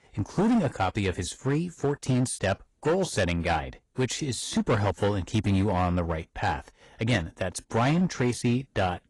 including a copy of his free 14-step goal-setting guide, which is super helpful in keeping you on the right path. Again, that's